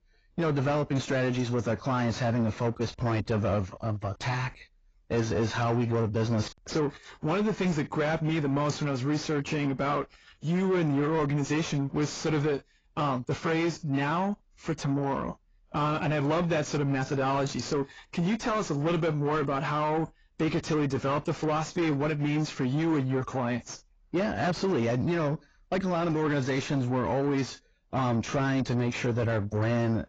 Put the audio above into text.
You know, developing strategies with our clients, having a focus point of, of of attack, is is how we go to business. So, one of the things that grabbed me the most when I was researching about you and your organization was sort of the um, the phrase "now for tomorrow," uh, and I love that sort of methodology. So, can you tell us a little bit more about how Bagatili developed the philosophy and what it means for you and your clients? Yeah, absolutely. And you know, like a lot of organizations, we're always um, trying to make sure that our brand